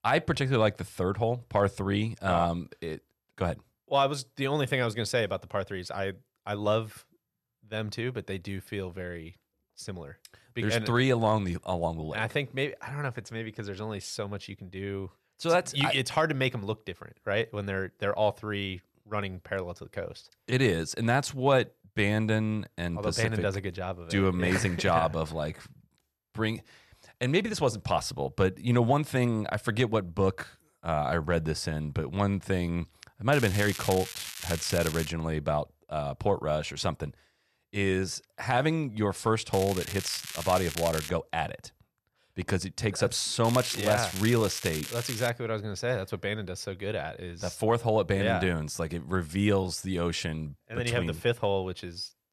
I particularly like the third hole, par three. Um, it go ahead. Well, I was the only thing I was going to say about the par threes. I I love them too, but they do feel very similar. Because, there's three along the along the way. I think maybe I don't know if it's maybe because there's only so much you can do. So that's you, I, it's hard to make them look different, right? When they're they're all three running parallel to the coast. It is, and that's what Bandon and Although Pacific Bandon does a good job, of do it. amazing yeah. job of like bring. And maybe this wasn't possible, but you know, one thing I forget what book uh, I read this in, but one thing it might have been Harry Colt had said originally about uh, Port Rush or something, is having your first hole that hits a body of water go at it. Because it takes That's, up so much yeah. less real estate. That's exactly what I was gonna say. That's what Bandon does so good at is the fourth hole at Bandon yeah. Dunes, like it reveals the ocean. And between. then you have the fifth hole, which is